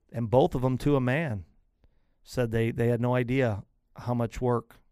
And both of them to a man said they, they had no idea how much work